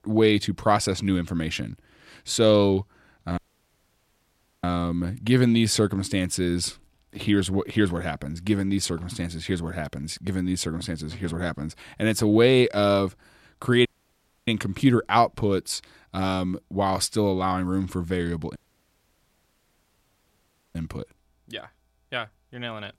way to process new information. So, um, given these circumstances, here's what here's what happens. Given these circumstances, here's what happens. Given these circumstances, here's what happens. And it's a way of creating computer outputs um, while still allowing room for variable input. Yeah, yeah, you're nailing it.